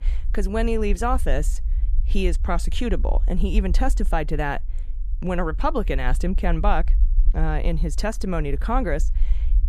when he leaves office, he is prosecutable, and he even testified to that when a Republican asked him, Ken Buck, uh, in his testimony to Congress.